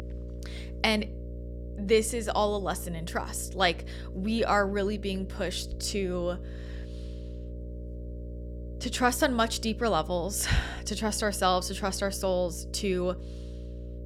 and this is all a lesson in trust like we are really being pushed to to trust on much deeper levels to trust ourselves to trust our souls to